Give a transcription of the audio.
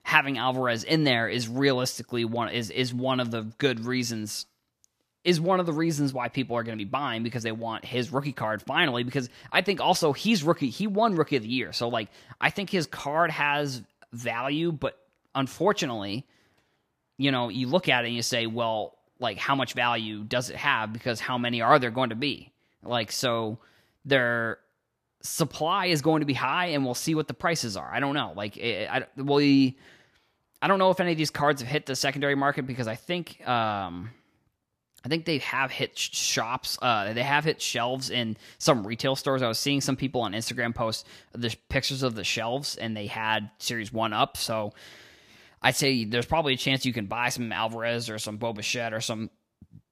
having Alvarez in there is realistically one is is one of the good reasons is one of the reasons why people are going to be buying because they want his rookie card finally because I think also he's rookie he won rookie of the year so like I think his card has value but unfortunately you know you look at it and you say well like how much value does it have because how many are there going to be like so their supply is going to be high and we'll see what the prices are I don't know like it, I will he, I don't know if any of these cards have hit the secondary market because I think um i think they have hit shops uh, they have hit shelves in some retail stores i was seeing some people on instagram post the pictures of the shelves and they had series one up so i'd say there's probably a chance you can buy some alvarez or some Boba Shed or some